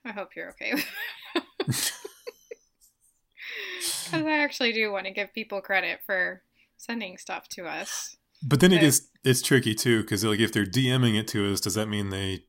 i hope you're okay with that. because i actually do want to give people credit for sending stuff to us but then okay. it is it's tricky too because like if they're dming it to us does that mean they